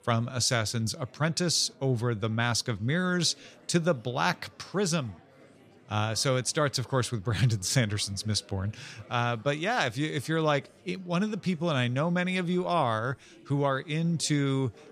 from *Assassin's Apprentice* over *The Mask of Mirrors* to *The Black Prism*. Uh, so it starts, of course, with Brandon Sanderson's *Mistborn*. Uh, but yeah, if you if you're like one of the people, and I know many of you are, who are into